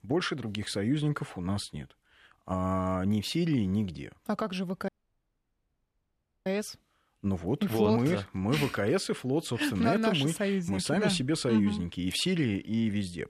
Больше других союзников у нас нет. А ни в Сирии, нигде. А как же ВКС? Ну вот, флот, мы, да. мы ВКС и флот собственно это мы. Мы сами себе союзники и в Сирии и везде,